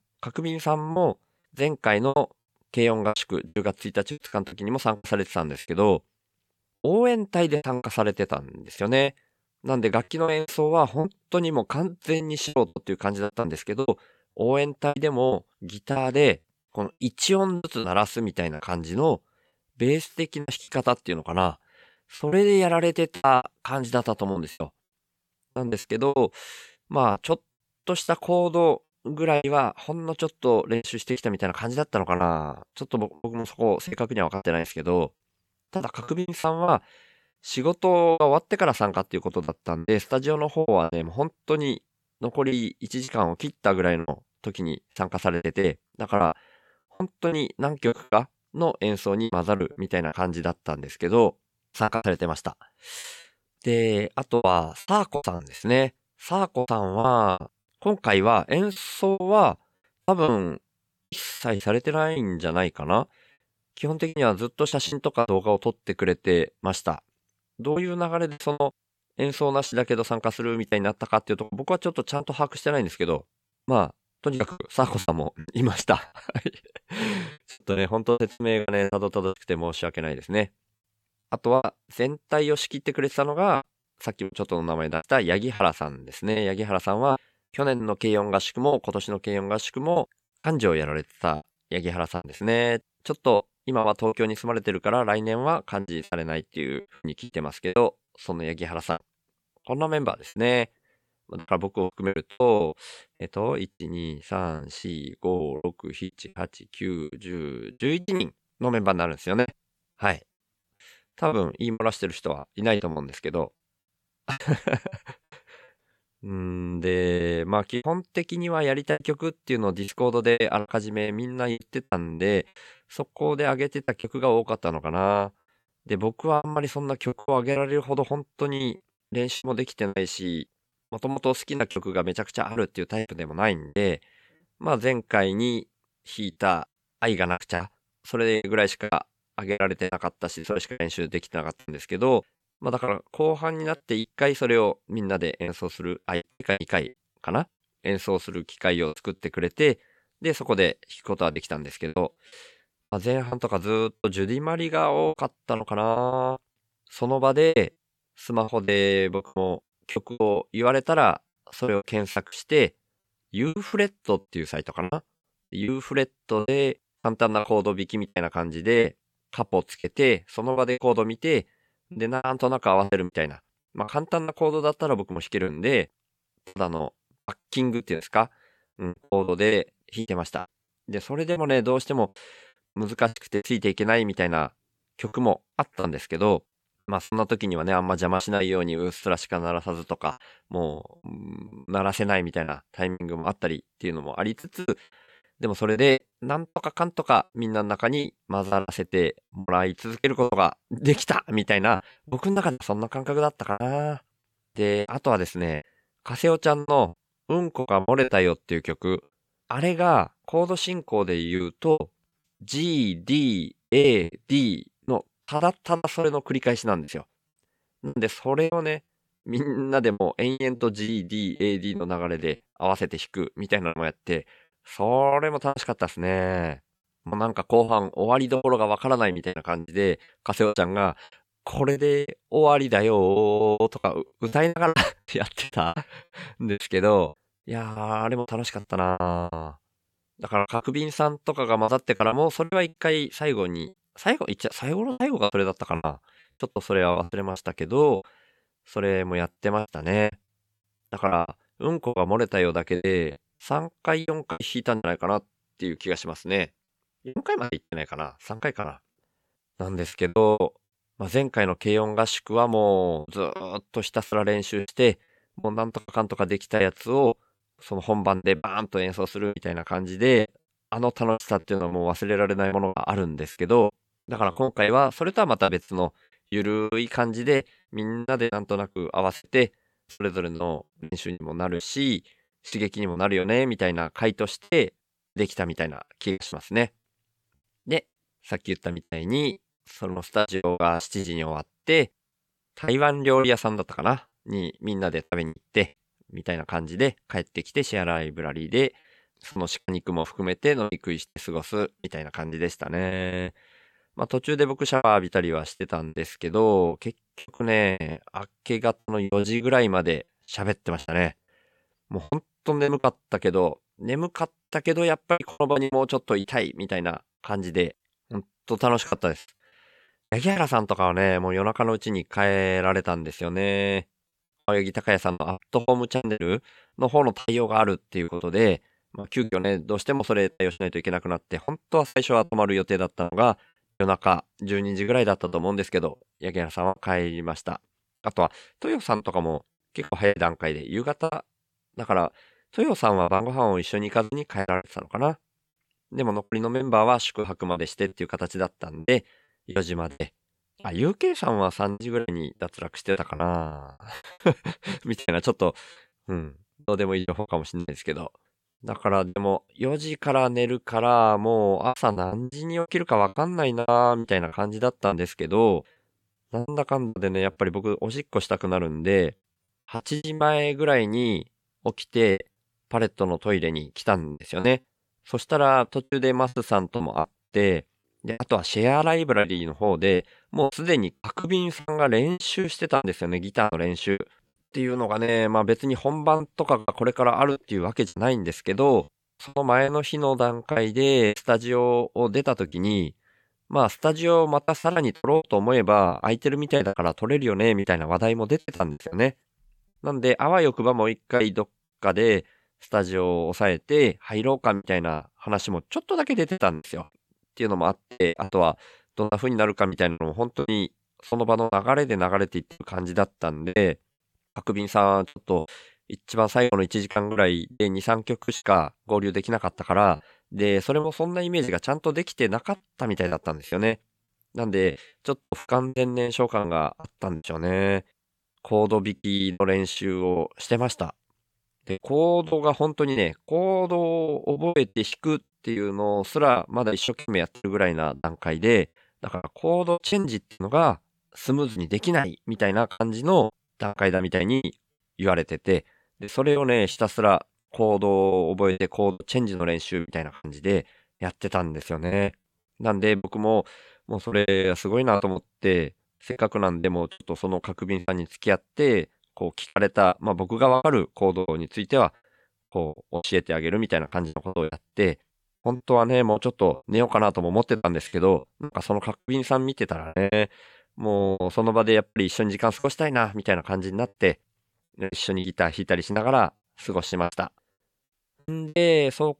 。角瓶さんも前回の低音合宿10月1日2日の時にも参加されてたんですけど、応援隊で参加されてたんですよね。なんで楽器の演奏は本当にもう完全に素人っていう感じだったんですけど、応援隊でもギターでこの一音ずつ鳴らすみたいな感じのベース的な弾き方っていうのかな。それでやられてた感じだったと思うんですよ。なんですけど、まあ、ちょっとしたコードぐらいはほんのちょっと練習してきたみたいな感じだったのかな。ちょっと僕もそこ正確にはわかってないですけど、ただ角瓶さんは仕事が終わってから参加っていうことだったんで、スタジオの方はね、もう本当に残り1時間を切ったぐらいの時に参加されてて、だから、本当に何曲かの演奏に混ざるみたいな感じだったんですけど、参加されてました。で、あとはサーコさんですね。サーコさんは、今回は演奏は多分一切されてないんじゃないかな基本的にはずっと写真とか動画を撮ってくれてました。どういう流れでその演奏なしだけど参加するみたいになったかっていうところ、僕はちょっとちゃんと把握してないんですけど、まあ、とにかく、サッコさんもいました。はい。ちょっとね、本当説明がね、たどたどしくて申し訳ないですね。あとは、全体を仕切ってくれてたのが、さっきもちょっと名前出した、ヤギハラさんですね。ヤギハラさんは、去年の慶應合宿も、今年の慶應合宿も、漢字をやられてた、ヤギハラさんですね。ちょっと、今は東京に住まれてるから、来年は漢字されないっていう風に聞いてますけど、そのヤギハラさん。こんなメンバーですね。だから僕を含めると、えっと、1、2、3、4、5、6、7、8、9、10、11人のメンバーになるんですよね。はい。多分言い漏らしてる人はいないと思うんですけど。んで、まあ基本的にはやりたい曲っていうのをディスコードであらかじめみんな言ってたんで、そこで上げてた曲が多かったのかな。で、僕はあんまりそんな曲をあげられるほど本当に練習もできてないし、もともと好きな曲がめちゃくちゃあるっていうタイプでもないんで、まあ前回に弾いた愛がなくちゃ、それぐらいしか上げられてなかったし、それしか練習できてなかったんですけど、まあだから後半になって一回それをみんなで演奏する、あ、一回か二回かな演奏する機会を作ってくれて、でそこで弾くことはできたんですけど、まあ前半とかずっとジュディマリが多かったのかなその場でスマホで僕も曲を言われたら、それを検索して、U フレットっていうサイトかな ?U フレットで簡単なコード弾きみたいな感じでカポをつけて、その場でコード見て、で、なんとなく合わせるみたいな。まあ、簡単なコードだったら僕も弾けるんで、ただのバッキングっていうんですかうん、コードで弾いてました。で、それでもね、どうしても難しくてついていけないみたいな曲もあったんですけど、まあそんな時にはね、あんま邪魔しないようにうっすらしか鳴らさずとか、もう、鳴らせないみたいなタイミングもあったりっていうのもありつつ、でもそれでなんとかかんとかみんなの中に混ざらせてもらい続けることができたみたいな、僕の中ではそんな感覚だったかなで、あとはですね、カセオちゃんのうんこが漏れたよっていう曲、あれがコード進行で言うと、G、D、A、D、ただただそれの繰り返しなんですよ。なんでそれをね、みんなでも延々と GDAD の流れで合わせて弾くみたいなのもやって、それも楽しかったですね。もうなんか後半終わりどころがわからないみたいな感じで、カセオちゃんが、これで終わりだよーとか歌いながら やってたんですけど、いやー、あれも楽しかったなー。だから角瓶さんとかが混ざってからも、それは一回最後に、最後、いっちゃ、最後の最後がそれだったかな。ちょっとそれは忘れましたけど、それもやってましたね。だから、うんこが漏れたようだけで、3回4回弾いたんじゃないかなっていう気がしますね。4回まで行ってないかな。3回かな。なんですけど、まあ、前回の軽音合宿はもう、ずっとひたすら練習して、もうなんとかかんとかできたやつを、その本番でバーンと演奏するみたいな感じで、あの楽しさっていうのはもう忘れられないものがあるんですけど、だから今回はそれとはまた別の緩い感じでみんなでなんとなく合わせてそれぞれの練習にもなるし刺激にもなるよねみたいな回としてできたみたいな気がしますね。で、さっき言ったみたいにそのスタジオが7時に終わって台湾料理屋さんだったかなにみんなで食べに行ってみたいな感じで帰ってきてシェアライブラリーでその鹿肉も含めて飲み食いして過ごすみたいな感じでしたね。まあ途中で僕シャワー浴びたりはしてたんですけど、結局ね、明け方の4時ぐらいまで喋ってましたね。もうほんと眠かったけど、眠かったけどやっぱりこの場にもうちょっといたいみたいな感じで、ほんと楽しかったです。ヤギハラさんとかはね、もう夜中のうちに帰られたんですよね。青柳隆也さんのアットホームチャンネルの方の対応があるっていうことで、まあ急遽ね、どうしてもそれ対応しないといけなくなって、ほんとは最初は泊まる予定だったのが、夜中、12時ぐらいだったと思うんですけど、ヤギャラさんは帰りました。あとは、トヨさんとかも結構早い段階で、夕方、だから、トヨさんは晩ご飯を一緒に行かずに帰られてたのかな。でも残りのメンバーは宿泊までしてっていう形だったんで、4時まで。あ、UK さんは3時ぐらいに脱落してたかな みたいな、ちょっと、うん、どうでもいい情報かもしれないですけど。だからでも4時から寝るからもう朝何時に起きるかわかんないなーみたいな感じだったんですけどなんだかんだでねやっぱり僕おしっこしたくなるんで8時前ぐらいに起きてパレットのトイレに来たんですよねそしたら途中でマスさんとも会ってであとはシェアライブラリーの方でもうすでに角瓶さんが練習してたんですよねギターの練習っていうのがね、まあ別に本番とかがこれからあるっていうわけじゃないんですけど、その前の日の段階でスタジオを出た時に、まあスタジオをまたさらに撮ろうと思えば空いてるみたいだから撮れるよね、みたいな話題も出てたんですよね。なんで、あわよくばもう一回どっかでスタジオを抑えて入ろうかみたいな話もちょっとだけ出てたんですよ。っていうのもあって、あとはどんな風になるかみたいなのも本当にその場の流れで流れていってる感じだったんで、各瓶さんはちょっと一番最後の1時間ぐらいで2、3曲しか合流できなかったからで、それもそんなイメージがちゃんとできてなかったみたいだったんですよね。なんで、ちょっと不完全燃焼感があったんでしょうね。コード弾きの練習をしてました。で、コードが本当にね、コードを覚えて弾くっていうのすらまだ一生懸命やってるぐらいな段階で、だからコードチェンジっていうのがスムーズにできないみたいな感じの段階だみたいに言われてて、で、それをね、ひたすらコードを覚えてコードチェンジの練習みたいな感じでやってたんですよね。なんで僕も、もうそれはすごいなと思って、せっかくなんでもうちょっとその角瓶さんに付き合って、こう聞かれた、まあ僕がわかる行動については、こう教えてあげるみたいな感じのことをやって、本当はね、もうちょっと寝ようかなとも思ってたんですけど、なんかその角瓶さん見てたらね、もう、その場でやっぱり一緒に時間過ごしたいな、みたいな感じになって、一緒にギター弾いたりしながら過ごしました。んで、そう